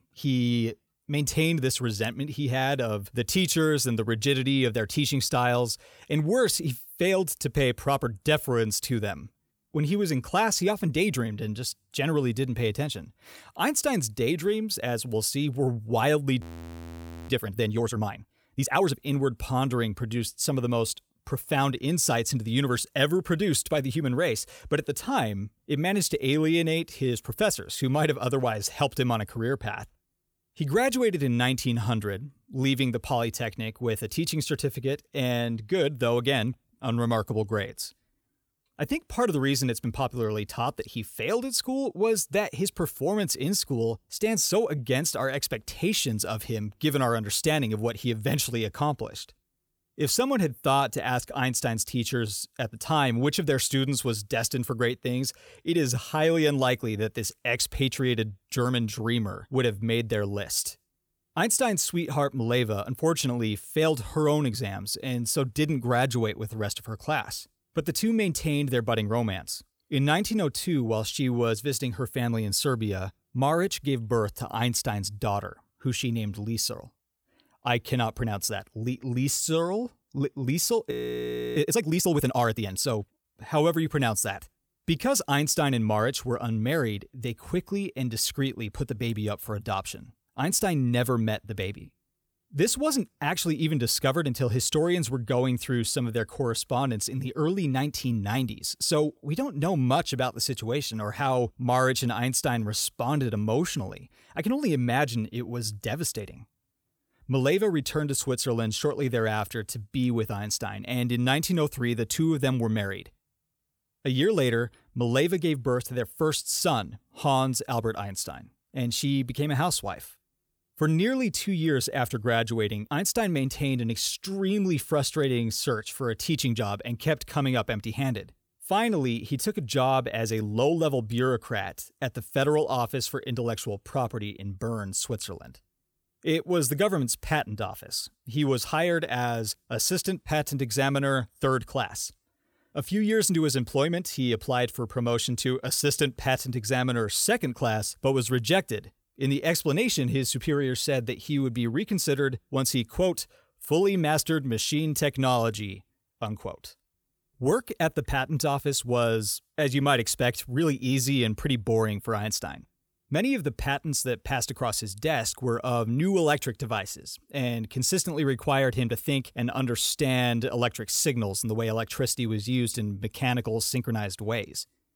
He maintained this resentment he had of the teachers and the rigidity of their teaching styles, and worse, he failed to pay proper deference to them. When he was in class, he often daydreamed and just generally didn't pay attention. Einstein's daydreams, as we'll see, were wildly different than yours or mine. These hours of inward pondering produced some of the most Profound insights into the universe ever produced by the human race, but at the time, it managed to alienate his professors, who might have otherwise helped him on a career path. He graduated in 1900, leaving the Polytechnic with a teaching certificate and good, though again, unremarkable grades. I think part of the reason it's been popularly taught that he failed at school was that his performance in school stands so against our expectations of him, given our understanding of what he eventually accomplished. If someone had thought to ask Einstein's teachers at the time which of their students was destined for great things, it is highly unlikely that this expatriated German dreamer would have made their list. Einstein's sweetheart, Maleva, unfortunately failed her own exams and so didn't graduate with the rest of her class. But the two maintained their budding romance. In 1902, while she was visiting her family in Serbia, Maric gave birth to Einstein's daughter, who she named Lieserl. I cannot pronounce that. Liesel? Liesel? L- it's like Liesel with an R at the end, so however you pronounce that. Because Einstein and Marich were unmarried, they quickly and discreetly put the baby up for adoption. Einstein never met the baby. This wasn't actually even discovered until historians were going through some of their correspondence in the early 1990s, so we don't know much about the situation or how Marich and Einstein responded emotionally. I can only imagine it was devastating. Maleva returned to Switzerland shortly thereafter to be with Einstein, and in 1903, the two of them were married. A year later, Maleva gave birth to their first son, Hans Albert Einstein, and she became a housewife. For nearly two years after graduating, Einstein maintained an extremely frustrating search for a teaching job and kept coming up empty handed. Finally, he took a job as a low level bureaucrat at the Federal Office for Intellectual Property in Bern, Switzerland. It was the government's patent office. He was hired as Assistant Patent Examiner, Third Class. A few years into his employment, he applied for promotion to Assistant Patent Examiner, Second Class, but was rejected. In the explanation, his superior said that he would be reconsidered once he, quote, fully mastered machine technology, unquote. Work at the patent office was, as you might expect, really easy and pretty boring for Einstein. Many of the patents that passed across his desk were of new electric devices and consistently required him to think and understand electric signals and the way electricity was used in mechanical, synchronized ways.